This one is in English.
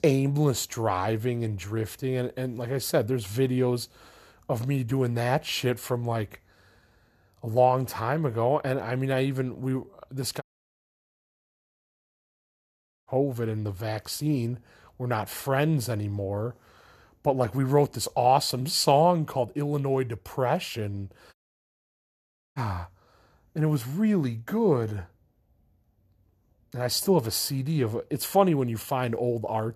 aimless driving and drifting. And, and like I said, there's videos of me doing that shit from like a long time ago. And I mean, I even, we, this guy, COVID and the vaccine, we're not friends anymore, but like we wrote this awesome song called Illinois depression. Yeah. And it was really good and I still have a CD of it's funny when you find old